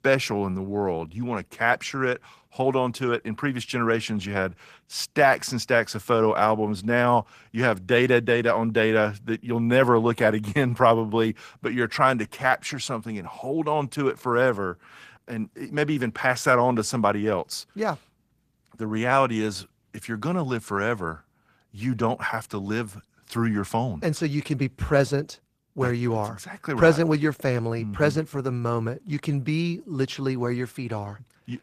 in the world, you want to capture it, hold on to it. In previous generations, you had stacks and stacks of photo albums. Now you have data, data on data that you'll never look at again, probably, but you're trying to capture something and hold on to it forever and maybe even pass that on to somebody else. Yeah. The reality is, if you're going to live forever, you don't have to live through your phone. And so you can be present where That's you are. Exactly present right. Present with your family, mm-hmm. present for the moment. You can be literally where your feet are. You,